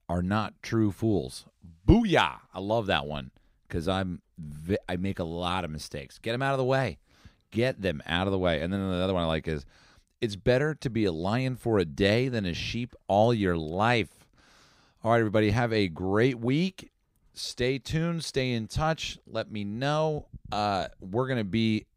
are not true fools Booyah. i love that one because i'm vi- i make a lot of mistakes get them out of the way get them out of the way and then the other one i like is it's better to be a lion for a day than a sheep all your life. All right, everybody have a great week. Stay tuned. Stay in touch. Let me know. Uh, we're going to be